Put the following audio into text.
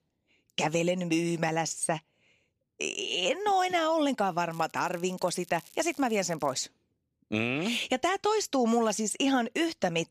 kävelen myymälässä. En ole enää ollenkaan varma, tarvinko sitä. Ja sitten mä vien sen pois. Mm. Ja tämä toistuu mulla siis ihan yhtä